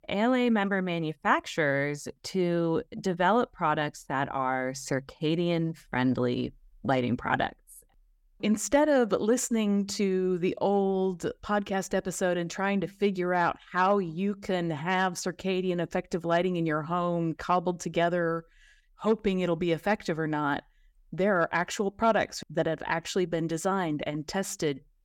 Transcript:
ALA member manufacturers to develop products that are circadian friendly lighting products. Instead of listening to the old podcast episode and trying to figure out how you can have circadian effective lighting in your home cobbled together, hoping it'll be effective or not, there are actual products that have actually been designed and tested